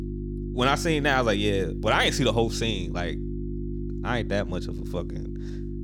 when I seen that, I was like, yeah, but I ain't see the whole scene. Like I ain't that much of a fucking